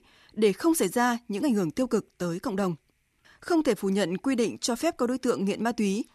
để không xảy ra những ảnh hưởng tiêu cực tới cộng đồng. Không thể phủ nhận quy định cho phép có đối tượng nghiện ma túy